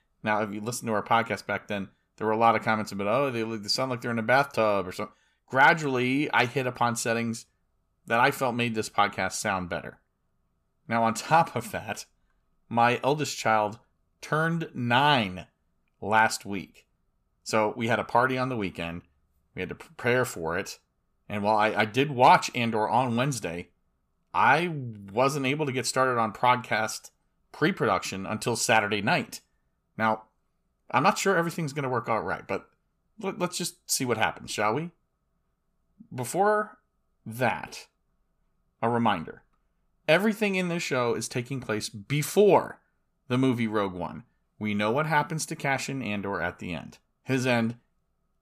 Now, if you listen to our podcast back then, there were a lot of comments about, oh, they, they sound like they're in a bathtub or something. Gradually, I hit upon settings that I felt made this podcast sound better. Now, on top of that, my eldest child turned nine last week. So, we had a party on the weekend. We had to prepare for it. And while I, I did watch Andor on Wednesday, I wasn't able to get started on podcast pre production until Saturday night. Now, I'm not sure everything's going to work out right, but let, let's just see what happens, shall we? Before that, a reminder everything in this show is taking place before the movie Rogue One. We know what happens to Cash and Andor at the end. His end